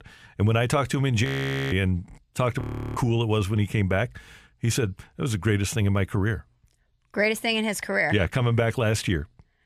And when I talked to him in January and talked about cool it was when he came back, he said, That was the greatest thing in my career. Greatest thing in his career. Yeah, coming back last year